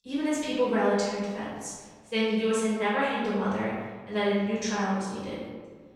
Even as people rallied to her defense, saying the U.S. had never hanged a mother and that a new trial was needed,